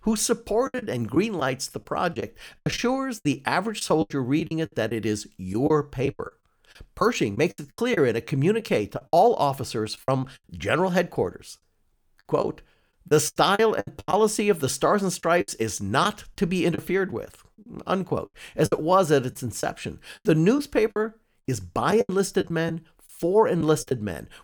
who supported and greenlights the project, assures the average soldier reading it that it is your paper. Pershing makes it clear in a communique to all officers from General Headquarters quote, The style and policy of the Stars and Stripes is not to be interfered with, unquote, as it was at its inception. The newspaper is by enlisted men. Four enlisted men